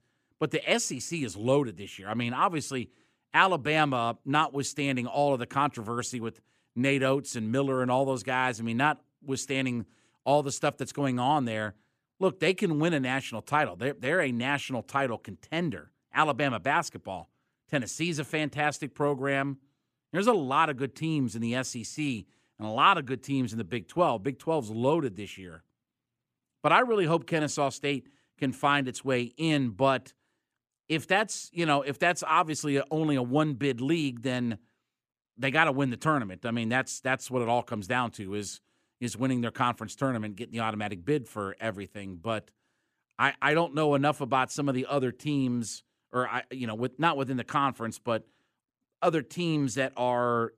But the SEC is loaded this year. I mean, obviously, Alabama, notwithstanding all of the controversy with Nate Oates and Miller and all those guys, I mean, notwithstanding all the stuff that's going on there, look, they can win a national title. They're, they're a national title contender. Alabama basketball, Tennessee's a fantastic program. There's a lot of good teams in the SEC and a lot of good teams in the Big 12. Big 12's loaded this year. But I really hope Kennesaw State can find its way in, but. If that's, you know, if that's obviously only a one bid league then they got to win the tournament i mean that's, that's what it all comes down to is, is winning their conference tournament getting the automatic bid for everything but i, I don't know enough about some of the other teams or I, you know with, not within the conference but other teams that are